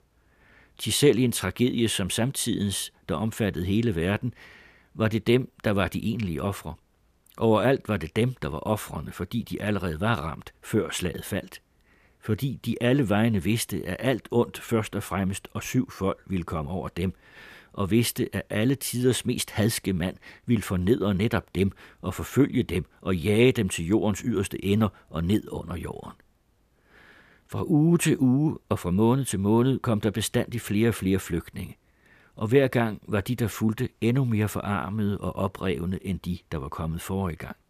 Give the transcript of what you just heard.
Til selv i en tragedie som samtidens, der omfattede hele verden, var det dem, der var de egentlige ofre. Overalt var det dem, der var ofrene, fordi de allerede var ramt, før slaget faldt. Fordi de alle vegne vidste, at alt ondt først og fremmest og syv folk ville komme over dem, og vidste, at alle tiders mest hadske mand ville fornedre netop dem og forfølge dem og jage dem til jordens yderste ender og ned under jorden. Fra uge til uge og fra måned til måned kom der bestandig flere og flere flygtninge, og hver gang var de, der fulgte, endnu mere forarmede og oprevne end de, der var kommet for i gang.